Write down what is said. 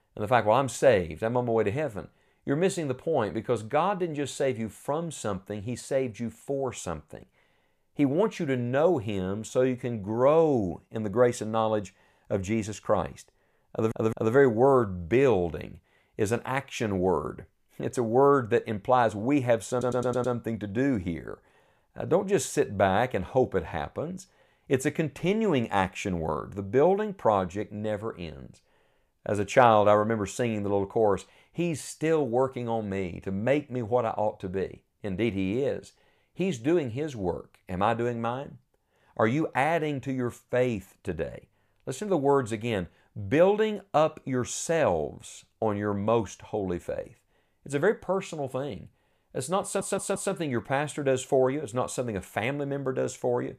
and the fact, well, I'm saved, I'm on my way to heaven. You're missing the point because God didn't just save you from something, He saved you for something. He wants you to know Him so you can grow in the grace and knowledge of Jesus Christ. Now, the very word building is an action word. It's a word that implies we have something to do here. Now, don't just sit back and hope it happens, it's a continuing action word. The building project never ends. As a child, I remember singing the little chorus, He's still working on me to make me what I ought to be. Indeed, He is. He's doing His work. Am I doing mine? Are you adding to your faith today? Listen to the words again building up yourselves on your most holy faith. It's a very personal thing. It's not something your pastor does for you, it's not something a family member does for you.